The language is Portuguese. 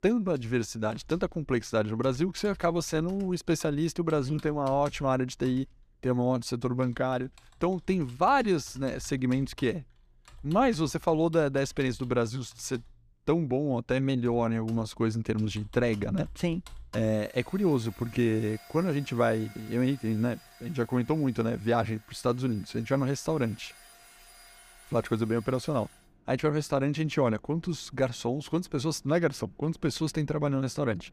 Tanta diversidade, tanta complexidade no Brasil, que você acaba sendo um especialista e o Brasil Sim. tem uma ótima área de TI, tem um ótimo setor bancário. Então, tem vários né, segmentos que é. Mas você falou da, da experiência do Brasil ser tão bom ou até melhor em algumas coisas em termos de entrega, né? Sim. É, é curioso, porque quando a gente vai, eu e, né, a gente já comentou muito, né, viagem para os Estados Unidos, a gente vai num restaurante, vou falar de coisa bem operacional, aí a gente vai no restaurante, a gente olha quantos garçons, quantas pessoas, não é garçom, quantas pessoas tem trabalhando no restaurante,